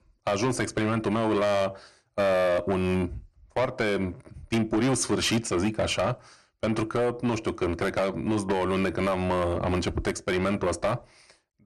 ajuns experimentul meu la uh, un foarte timpuriu sfârșit, să zic așa, pentru că nu știu când, cred că nu-s două luni de când am, uh, am început experimentul ăsta,